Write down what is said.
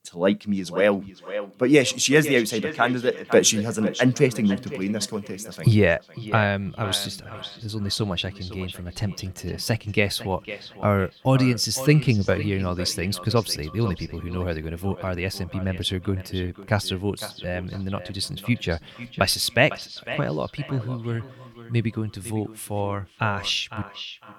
to like me as well. But yeah, she, she is the outsider candidate, but she has an interesting role to play in this contest, I think. Yeah. Um, I was just—I mean, there's only so much I can gain from attempting to second guess what our audience is thinking about hearing all these things. Because obviously, the only people who know how they're going to vote are the SNP members who are going to cast their votes um, in the not too distant future. I suspect quite a lot of people who were maybe going to vote for Ash would